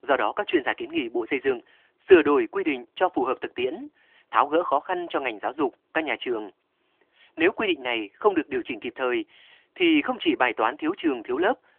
do đó các chuyên gia kiến nghị bộ xây dựng sửa đổi quy định cho phù hợp thực tiễn tháo gỡ khó khăn cho ngành giáo dục các nhà trường nếu quy định này không được điều chỉnh kịp thời thì không chỉ bài toán thiếu trường thiếu lớp